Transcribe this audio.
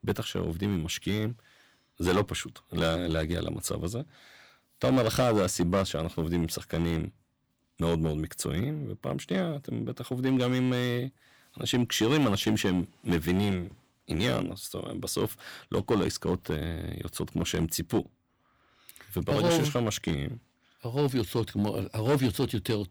בטח שעובדים עם משקיעים זה לא פשוט לה- להגיע למצב הזה. אתה אומר אחד, זה הסיבה שאנחנו עובדים עם שחקנים מאוד מאוד מקצועיים, ופעם שנייה אתם בטח עובדים גם עם... אה, אנשים כשירים, אנשים שהם מבינים עניין, אז בסוף לא כל העסקאות יוצאות כמו שהם ציפו. וברגע שיש לך משקיעים... הרוב יוצאות, כמו, הרוב יוצאות יותר